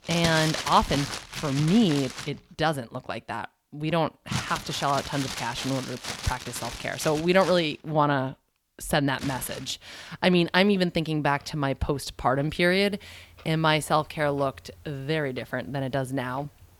And often, for me, it doesn't look like that. We don't have to shell out tons of cash in order to practice self care. So, we don't really want to send that message. I mean, I'm even thinking back to my postpartum period, and my self care looked very different than it does now.